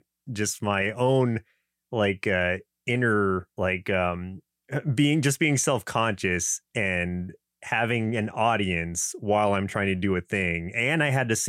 just my own like uh, inner like um, being just being self-conscious and having an audience while i'm trying to do a thing and i had to